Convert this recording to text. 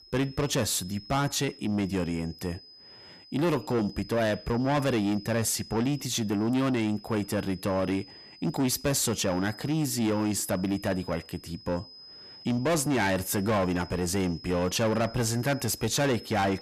per il processo di pace in Medio Oriente. Il loro compito è promuovere gli interessi politici dell'Unione in quei territori in cui spesso c'è una crisi o instabilità di qualche tipo. In Bosnia e Erzegovina, per esempio, c'è un rappresentante speciale che ha il